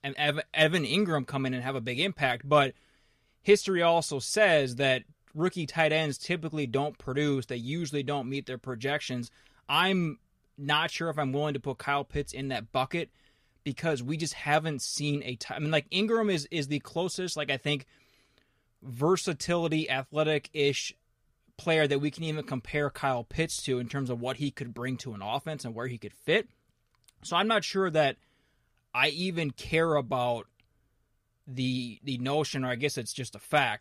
an Evan Ingram come in and have a big impact. But history also says that rookie tight ends typically don't produce; they usually don't meet their projections. I'm not sure if I'm willing to put Kyle Pitts in that bucket because we just haven't seen a a. T- I mean, like Ingram is is the closest, like I think, versatility athletic-ish player that we can even compare Kyle Pitts to in terms of what he could bring to an offense and where he could fit. So I'm not sure that I even care about the the notion, or I guess it's just a